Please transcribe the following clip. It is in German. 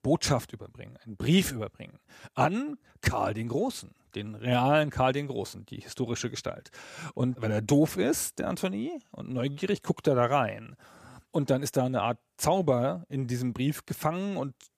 Botschaft überbringen, einen Brief überbringen an Karl den Großen. Den realen Karl den Großen, die historische Gestalt. Und weil er doof ist, der Anthony, und neugierig guckt er da rein. Und dann ist da eine Art Zauber in diesem Brief gefangen, und